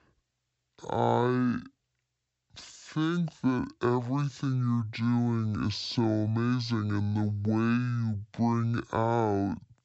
I think that everything you're doing is so amazing and the way you bring out